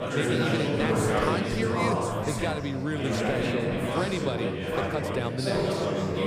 maybe even in that time period has got to be really special for anybody that cuts down the nets.